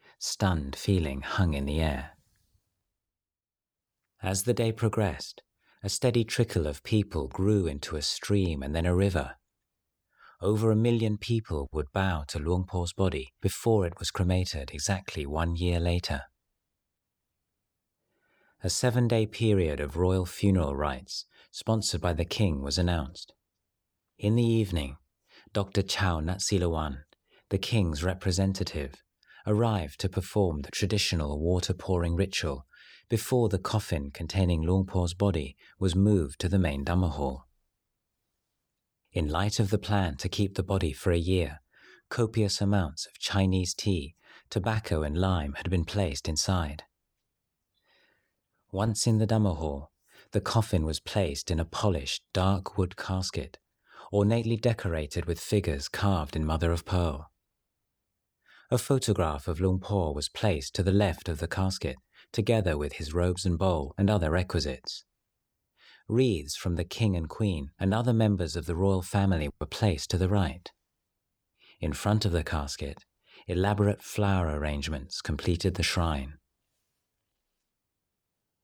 stunned feeling hung in the air. As the day progressed, a steady trickle of people grew into a stream and then a river. Over a million people would bow to Longpo's body before it was cremated exactly one year later. A seven-day period of royal funeral rites sponsored by the king was announced. In the evening, Dr. Chao Natsilawan, the king's representative, arrived to perform the traditional water pouring ritual before the coffin containing Longpo's body was moved to the main Dhamma hall. In light of the plan to keep the body for a year, copious amounts of Chinese tea, tobacco and lime had been placed inside. Once in the Dhamma hall, the coffin was placed in a polished dark wood casket, ornately decorated with figures carved in mother of pearl. A photograph of Lungpo was placed to the left of the casket, together with his robes and bowl and other requisites. Wreaths from the king and queen and other members of the royal family were placed to the right. In front of the casket, elaborate flower arrangements completed the shrine.